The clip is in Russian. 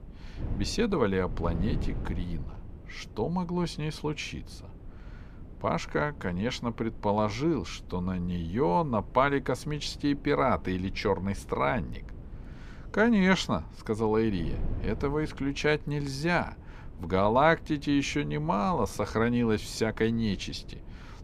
Беседовали о планете Крина. Что могло с ней случиться? Пашка, конечно, предположил, что на нее напали космические пираты или черный странник. Конечно, сказала Ирия, этого исключать нельзя. В галактике еще немало сохранилось всякой нечисти.